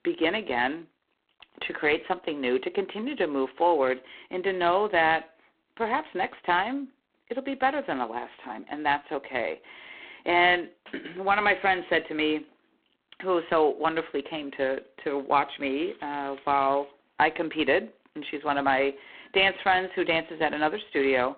begin again, to create something new, to continue to move forward, and to know that perhaps next time it'll be better than the last time, and that's okay. And one of my friends said to me, who so wonderfully came to, to watch me uh, while I competed, and she's one of my dance friends who dances at another studio,